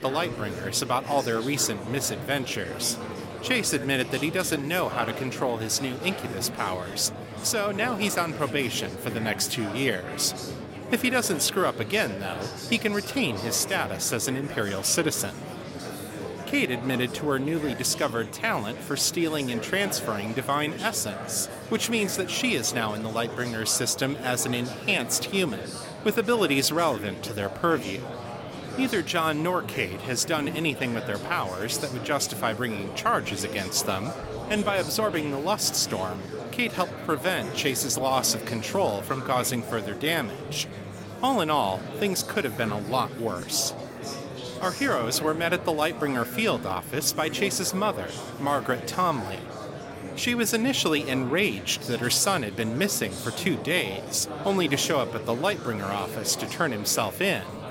the Lightbringers about all their recent misadventures. Chase admitted that he doesn't know how to control his new incubus powers. So now he's on probation for the next two years. If he doesn't screw up again, though, he can retain his status as an imperial citizen. Kate admitted to her newly discovered talent for stealing and transferring divine essence, which means that she is now in the Lightbringer's system as an enhanced human, with abilities relevant to their purview. Neither John nor Kate has done anything with their powers that would justify bringing charges against them, and by absorbing the Lust Storm, Kate helped prevent Chase's loss of control from causing further damage. All in all, things could have been a lot worse. Our heroes were met at the Lightbringer field office by Chase's mother, Margaret Tomley. She was initially enraged that her son had been missing for two days, only to show up at the Lightbringer office to turn himself in.